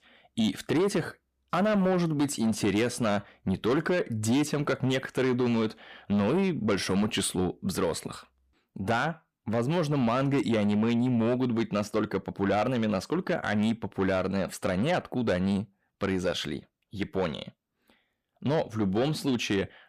и, в-третьих, она может быть интересна не только детям, как некоторые думают, но и большому числу взрослых. Да, возможно, манго и аниме не могут быть настолько популярными, насколько они популярны в стране, откуда они произошли, Японии. Но в любом случае,